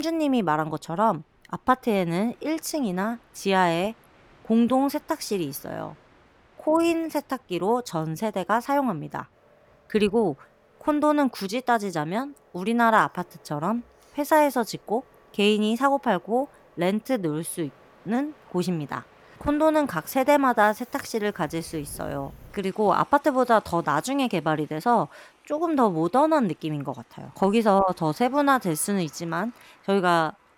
님이 말한 것처럼 아파트에는 1층이나 지하에 공동 세탁실이 있어요. 코인 세탁기로 전 세대가 사용합니다. 그리고 콘도는 굳이 따지자면 우리나라 아파트처럼 회사에서 짓고 개인이 사고팔고 렌트 넣을 수 있는 곳입니다. 콘도는 각 세대마다 세탁실을 가질 수 있어요. 그리고 아파트보다 더 나중에 개발이 돼서 조금 더 모던한 느낌인 것 같아요. 거기서 더 세분화 될 수는 있지만 저희가